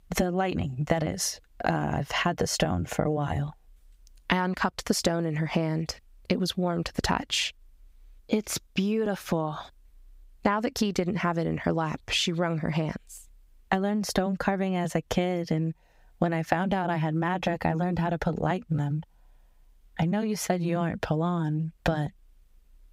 the lightning, that is. Uh, I've had the stone for a while. Ion cupped the stone in her hand. It was warm to the touch. It's beautiful. Now that Key didn't have it in her lap, she wrung her hands. I learned stone carving as a kid, and when I found out I had magic, I learned how to put light in them. I know you said you aren't Polon, but.